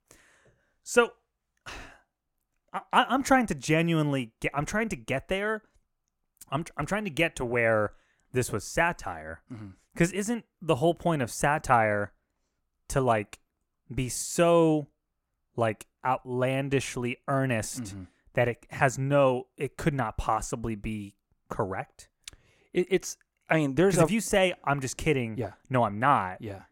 So, I, I, I'm trying to genuinely. Get, I'm trying to get there. am I'm, tr- I'm trying to get to where. This was satire, because mm-hmm. isn't the whole point of satire to like be so like outlandishly earnest mm-hmm. that it has no, it could not possibly be correct. It, it's, I mean, there's a, if you say, "I'm just kidding," yeah, no, I'm not, yeah.